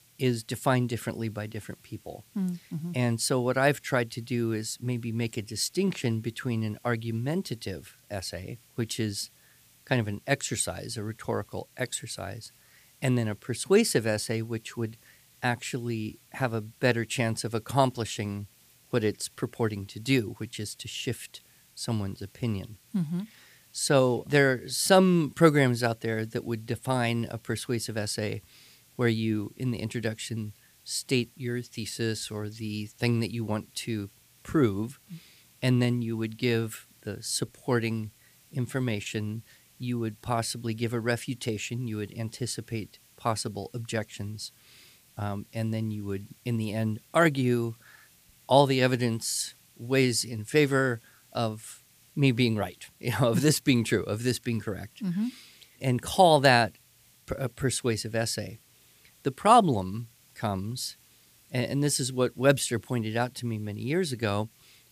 is defined differently by different people. Mm-hmm. And so, what I've tried to do is maybe make a distinction between an argumentative essay, which is kind of an exercise, a rhetorical exercise, and then a persuasive essay, which would actually have a better chance of accomplishing. What it's purporting to do, which is to shift someone's opinion. Mm-hmm. So, there are some programs out there that would define a persuasive essay where you, in the introduction, state your thesis or the thing that you want to prove, and then you would give the supporting information. You would possibly give a refutation, you would anticipate possible objections, um, and then you would, in the end, argue. All the evidence weighs in favor of me being right, you know, of this being true, of this being correct, mm-hmm. and call that a persuasive essay. The problem comes, and this is what Webster pointed out to me many years ago,